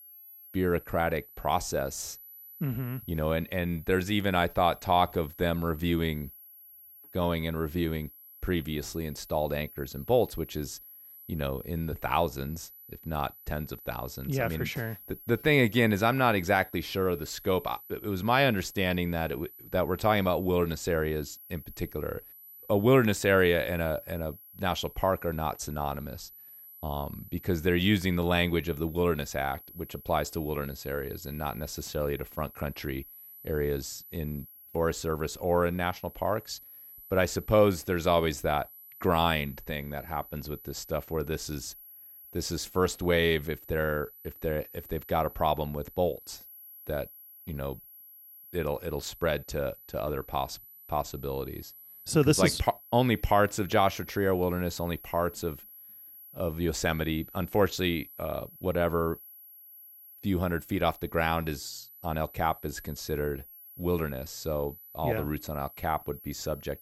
bureaucratic process, mm-hmm. you know, and, and there's even, I thought talk of them reviewing going and reviewing previously installed anchors and bolts, which is, you know, in the thousands, if not tens of thousands. Yeah, I mean, for sure. the, the thing again is I'm not exactly sure of the scope. It was my understanding that it, that we're talking about wilderness areas in particular. A wilderness area and a, and a national park are not synonymous um, because they're using the language of the Wilderness Act, which applies to wilderness areas and not necessarily to front country areas in Forest Service or in national parks. But I suppose there's always that grind thing that happens with this stuff, where this is this is first wave. If they're if they if they've got a problem with bolts, that you know it'll it'll spread to to other poss- possibilities. So this like, is like pa- only parts of Joshua Tree are wilderness. Only parts of of Yosemite. Unfortunately, uh, whatever few hundred feet off the ground is on El Cap is considered wilderness. So all yeah. the routes on El Cap would be